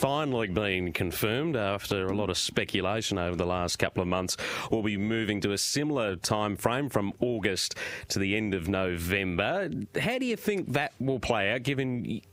been confirmed after a lot of speculation over the last couple of months, will be moving to a similar timeframe from August to the end of November. How do you think that will play out, given